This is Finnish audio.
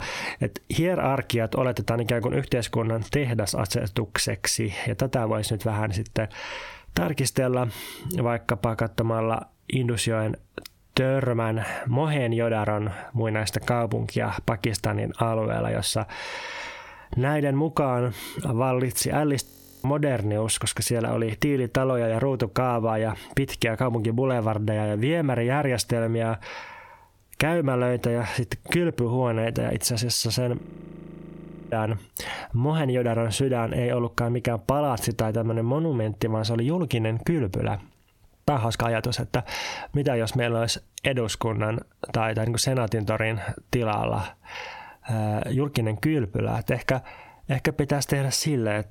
Et hierarkiat oletetaan ikään kuin yhteiskunnan tehdasasetukseksi, ja tätä voisi nyt vähän sitten tarkistella vaikkapa katsomalla Indusjoen törmän Mohenjodaron, muinaista kaupunkia Pakistanin alueella, jossa näiden mukaan vallitsi ällistyttävä modernius, koska siellä oli tiilitaloja ja ruutukaavaa ja pitkiä kaupunkibulevardeja ja viemärijärjestelmiä, käymälöitä ja sitten kylpyhuoneita ja itse asiassa sen sydän. Mohenjodaron sydän ei ollutkaan mikään palatsi tai tämmöinen monumentti, vaan se oli julkinen kylpylä. Tämä on ajatus, että mitä jos meillä olisi eduskunnan tai, tai senaatintorin tilalla julkinen kylpylä, että ehkä, ehkä, pitäisi tehdä sille,